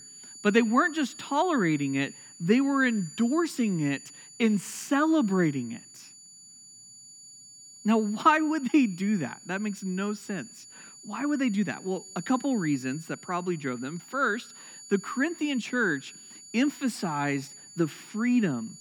but they weren't just tolerating it, they were endorsing it and celebrating it. Now, why would they do that? That makes no sense. Why would they do that? Well, a couple reasons that probably drove them. First, the Corinthian church emphasized the freedom